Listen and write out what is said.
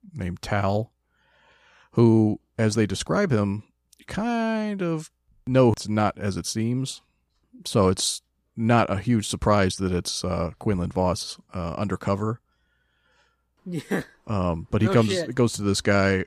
named tal who as they describe him kind of no it's not as it seems so it's not a huge surprise that it's uh, Quinlan Voss uh, undercover. Yeah, um, but he no comes shit. goes to this guy